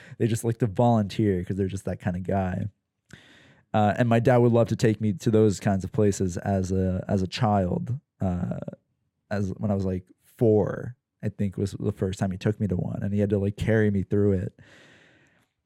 They just like to volunteer because they're just that kind of guy. Uh, and my dad would love to take me to those kinds of places as a as a child. Uh, as when I was like four, I think was the first time he took me to one, and he had to like carry me through it.